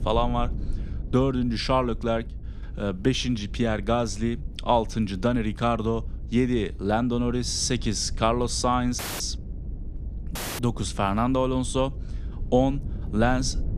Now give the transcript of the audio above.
falan var. 4. Charles Leclerc, 5. Pierre Gasly, 6. Dani Ricardo, 7. Lando Norris, 8. Carlos Sainz, 9. Fernando Alonso, 10. Lance